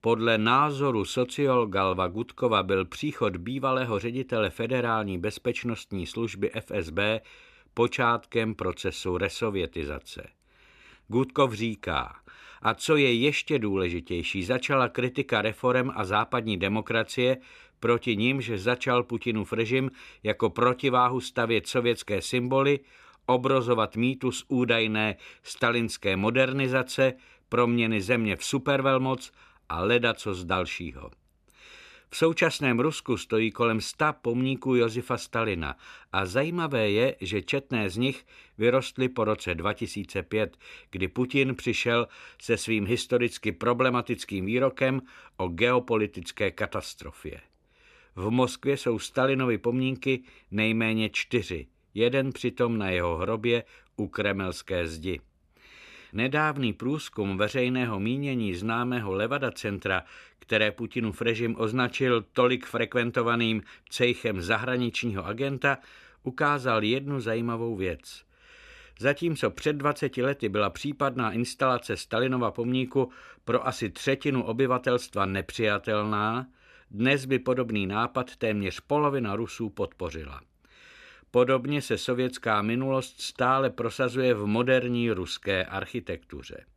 Podle názoru sociologa Galva Gudkova byl příchod bývalého ředitele Federální bezpečnostní služby FSB počátkem procesu resovietizace. Gudkov říká: A co je ještě důležitější, začala kritika reform a západní demokracie proti ním, že začal Putinův režim jako protiváhu stavět sovětské symboly. Obrazovat mýtus údajné stalinské modernizace, proměny země v supervelmoc a leda co z dalšího. V současném Rusku stojí kolem 100 pomníků Josefa Stalina a zajímavé je, že četné z nich vyrostly po roce 2005, kdy Putin přišel se svým historicky problematickým výrokem o geopolitické katastrofě. V Moskvě jsou Stalinovi pomníky nejméně čtyři jeden přitom na jeho hrobě u kremelské zdi. Nedávný průzkum veřejného mínění známého Levada centra, které Putinův režim označil tolik frekventovaným cejchem zahraničního agenta, ukázal jednu zajímavou věc. Zatímco před 20 lety byla případná instalace Stalinova pomníku pro asi třetinu obyvatelstva nepřijatelná, dnes by podobný nápad téměř polovina Rusů podpořila podobně se sovětská minulost stále prosazuje v moderní ruské architektuře.